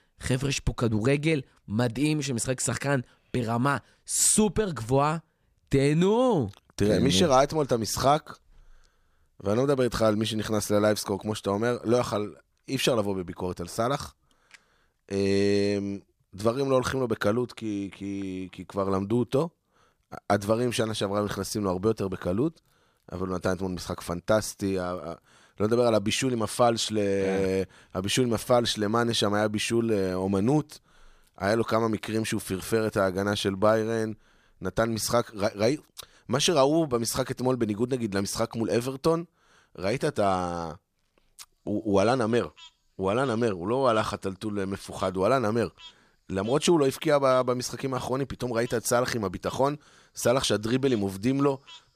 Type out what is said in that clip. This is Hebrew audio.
חבר'ה, יש פה כדורגל מדהים שמשחק שחקן ברמה סופר גבוהה. תהנו! תראה, מי שראה אתמול את המשחק, ואני לא מדבר איתך על מי שנכנס ללייב סקור, כמו שאתה אומר, לא יכול... אי אפשר לבוא בביקורת על סאלח. דברים לא הולכים לו בקלות, כי, כי, כי כבר למדו אותו. הדברים שנה שעברה נכנסים לו הרבה יותר בקלות, אבל הוא נתן אתמול משחק פנטסטי. ה, ה, ה, לא נדבר על הבישול עם הפלש, ל, הבישול עם הפלש למאנה שם היה בישול אומנות. היה לו כמה מקרים שהוא פרפר את ההגנה של ביירן. נתן משחק, ר, ראי, מה שראו במשחק אתמול, בניגוד נגיד למשחק מול אברטון, ראית את ה... הוא, הוא עלה נמר, הוא עלה נמר, הוא לא הלך חטלטול מפוחד, הוא עלה נמר. למרות שהוא לא הבקיע במשחקים האחרונים, פתאום ראית את סאלח עם הביטחון, סאלח שהדריבלים עובדים לו,